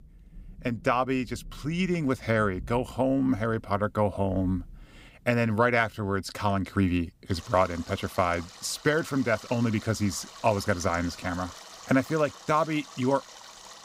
and Dobby just pleading with Harry, go home, Harry Potter, go home. And then right afterwards, Colin Creevy is brought in, petrified, spared from death only because he's always got his eye on his camera. And I feel like, Dobby, you are